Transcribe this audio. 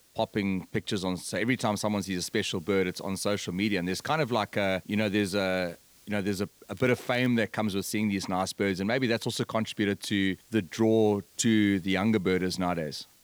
popping pictures on so every time someone sees a special bird it's on social media and there's kind of like a you know there's a you know, there's a, a bit of fame that comes with seeing these nice birds. And maybe that's also contributed to the draw to the younger birders nowadays.